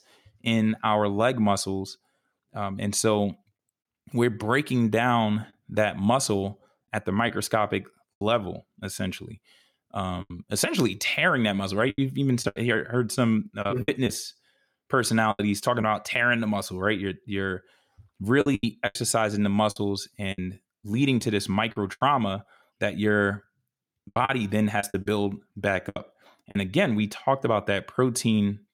in our leg muscles um, and so we're breaking down that muscle at the microscopic level essentially um essentially tearing that muscle right you've even heard some uh, mm-hmm. fitness personalities talking about tearing the muscle right you're you're Really exercising the muscles and leading to this micro trauma that your body then has to build back up. And again, we talked about that protein